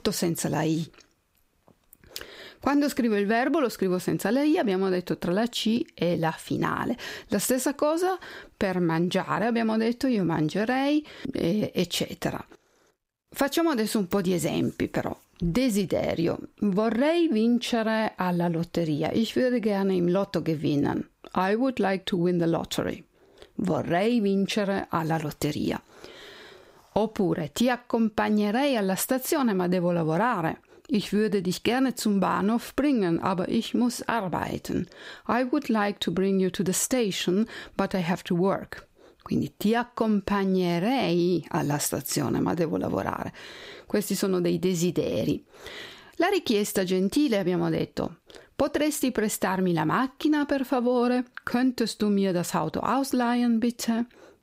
senza la I. Quando scrivo il verbo lo scrivo senza la I, abbiamo detto tra la C e la finale, la stessa cosa per mangiare, abbiamo detto io mangerei, eccetera. Facciamo adesso un po' di esempi però. Desiderio, vorrei vincere alla lotteria, ich würde gerne im Lotto gewinnen. I would like to win the lottery. Vorrei vincere alla lotteria. Oppure ti accompagnerei alla stazione, ma devo lavorare. Ich würde dich gerne zum Bahnhof bringen, but ich muss arbeiten. I would like to bring you to the station, but I have to work. Quindi ti accompagnerei alla stazione, ma devo lavorare. Questi sono dei desideri. La richiesta gentile abbiamo detto. Potresti prestarmi la macchina per favore? Könntest du mir das auto ausleihen bitte?